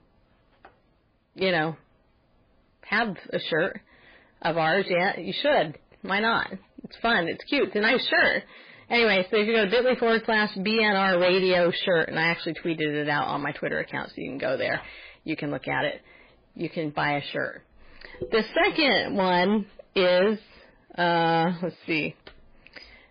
you know have a shirt of ours yet you should why not? it's fun it's cute, it's a nice shirt anyway, so if you go to bitly forward slash b n r radio shirt, and I actually tweeted it out on my Twitter account so you can go there you can look at it you can buy a shirt. the second one is uh let's see